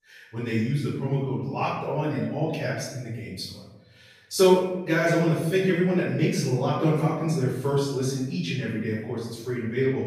when they use the promo code LOCKED ON in all caps in the game store. So, guys, I want to thank everyone that makes Locked On Falcons their first listen each and every day. Of course, it's free and available.